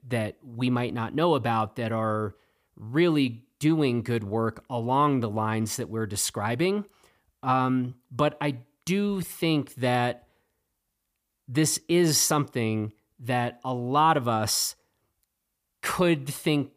that we might not know about that are really doing good work along the lines that we're describing um, but I do think that, this is something that a lot of us could think